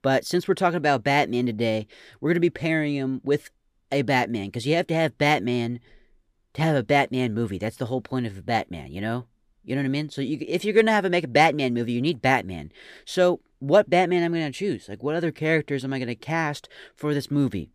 But since we're talking about Batman today, we're going to be pairing him with a Batman cuz you have to have Batman to have a batman movie that's the whole point of a batman you know you know what i mean so you, if you're gonna have a make a batman movie you need batman so what batman am i gonna choose like what other characters am i gonna cast for this movie